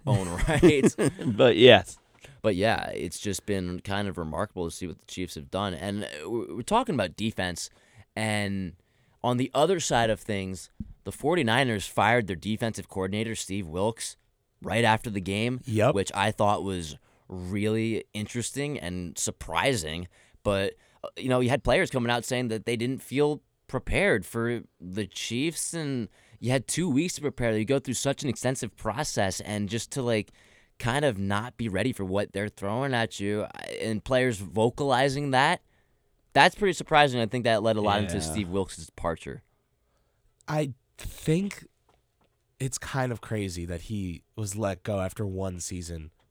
own right but yes but yeah it's just been kind of remarkable to see what the Chiefs have done and we're talking about defense and on the other side of things the 49ers fired their defensive coordinator Steve Wilks Right after the game, yep. which I thought was really interesting and surprising. But, uh, you know, you had players coming out saying that they didn't feel prepared for the Chiefs, and you had two weeks to prepare. You go through such an extensive process, and just to, like, kind of not be ready for what they're throwing at you, and players vocalizing that, that's pretty surprising. I think that led a lot yeah. into Steve Wilkes' departure. I think. It's kind of crazy that he was let go after one season,